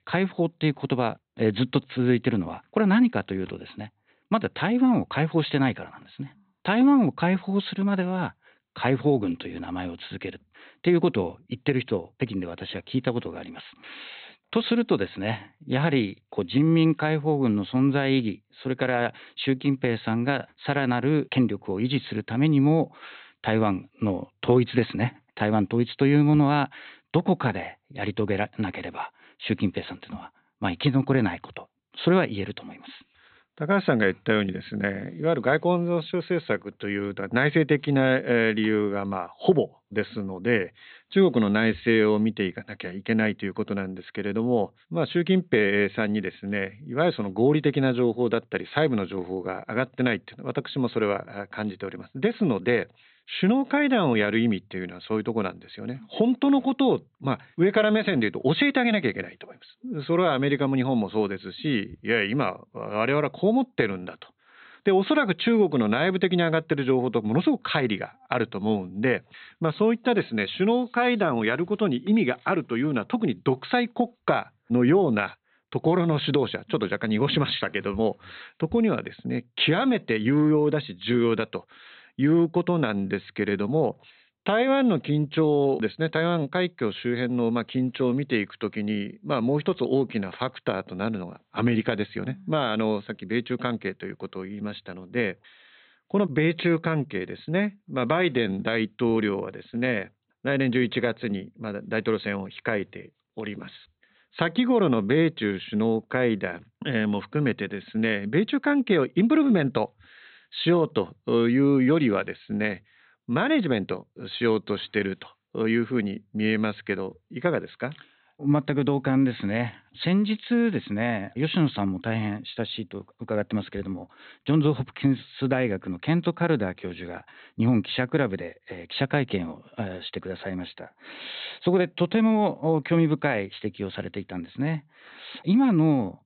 解放っていう言葉、えー、ずっと続いてるのはこれは何かというとですねまだ台湾を解放してないからなんですね。台湾を解放するまでは解放軍という名前をを続けるるととといいうここ言ってる人北京で私は聞いたことがありますとするとですねやはりこう人民解放軍の存在意義それから習近平さんがさらなる権力を維持するためにも台湾の統一ですね台湾統一というものはどこかでやり遂げらなければ習近平さんというのは、まあ、生き残れないことそれは言えると思います。高橋さんが言ったようにですねいわゆる外交欧米政策というのは内政的な理由がまあほぼですので中国の内政を見ていかなきゃいけないということなんですけれども、まあ、習近平さんにですねいわゆるその合理的な情報だったり細部の情報が上がってないというの私もそれは感じております。でですので首脳会談をやる意味っていうのはそういうとこなんですよね本当のことをまあ上から目線で言うと教えてあげなきゃいけないと思いますそれはアメリカも日本もそうですしいや,いや今我々はこう思ってるんだとでおそらく中国の内部的に上がってる情報とものすごく乖離があると思うんでまあそういったですね首脳会談をやることに意味があるというのは特に独裁国家のようなところの指導者ちょっと若干濁しましたけどもそこにはですね極めて有用だし重要だということなんですけれども台湾の緊張ですね台湾海峡周辺のまあ緊張を見ていくときに、まあ、もう一つ大きなファクターとなるのがアメリカですよね、まああの。さっき米中関係ということを言いましたのでこの米中関係ですね、まあ、バイデン大統領はですね来年11月にまだ大統領選を控えております先頃の米中首脳会談も含めてですね米中関係をインプローブメントしよよううというよりはです、ね、マネジメントしようとしているというふうに見えますけどいかがですか全く同感ですね先日ですね吉野さんも大変親しいと伺ってますけれどもジョンズホプキンス大学のケントカルダー教授が日本記者クラブで記者会見をしてくださいましたそこでとても興味深い指摘をされていたんですね今の